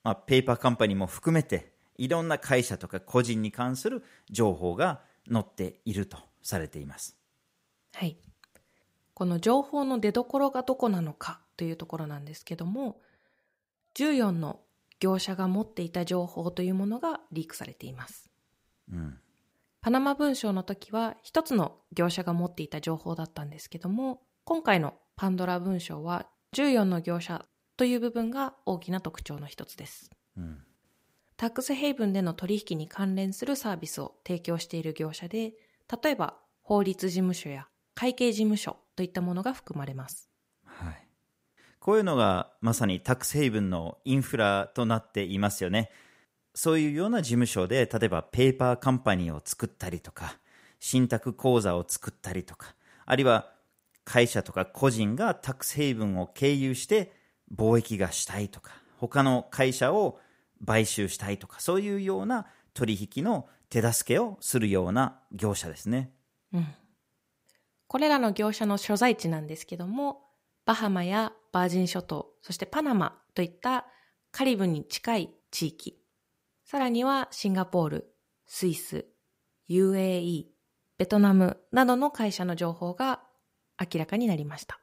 まあ、ペーパーカンパニーも含めていろんな会社とか個人に関する情報が載っているとされています。はい、こここのののの情報の出どどろがどこななかとというところなんですけども14の業者がが持ってていいた情報というものがリークされています、うん、パナマ文章の時は1つの業者が持っていた情報だったんですけども今回のパンドラ文章は14の業者という部分が大きな特徴の一つです、うん。タックスヘイブンでの取引に関連するサービスを提供している業者で例えば法律事務所や会計事務所といったものが含まれます。こういうのがまさにタックスヘイブンのインフラとなっていますよね。そういうような事務所で、例えばペーパーカンパニーを作ったりとか、信託口座を作ったりとか、あるいは会社とか個人がタックスヘイブンを経由して貿易がしたいとか、他の会社を買収したいとか、そういうような取引の手助けをするような業者ですね。うん。これらの業者の所在地なんですけども、バハマやバージン諸島、そしてパナマといったカリブに近い地域、さらにはシンガポール、スイス、UAE、ベトナムなどの会社の情報が明らかになりました